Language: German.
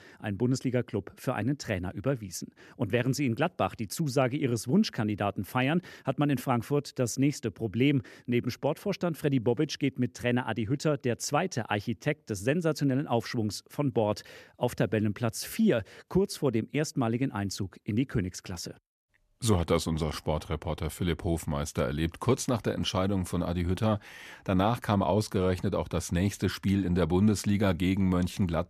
ein Bundesliga-Club für einen Trainer überwiesen. Und während sie in Gladbach die Zusage ihres Wunschkandidaten feiern, hat man in Frankfurt das nächste Problem. Neben Sportvorstand Freddy Bobic geht mit Trainer Adi Hütter der zweite Architekt des sensationellen Aufschwungs von Bord auf Tabellenplatz 4, kurz vor dem erstmaligen Einzug in die Königsklasse. So hat das unser Sportreporter Philipp Hofmeister erlebt, kurz nach der Entscheidung von Adi Hütter. Danach kam ausgerechnet auch das nächste Spiel in der Bundesliga gegen